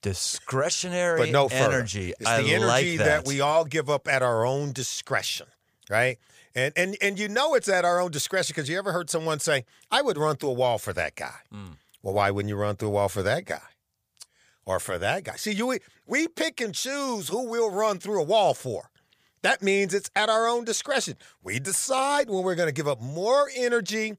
Discretionary, but no further. energy. It's the I energy like that. that we all give up at our own discretion, right? And, and and you know it's at our own discretion because you ever heard someone say I would run through a wall for that guy. Mm. Well, why wouldn't you run through a wall for that guy or for that guy? See, you we pick and choose who we'll run through a wall for. That means it's at our own discretion. We decide when we're going to give up more energy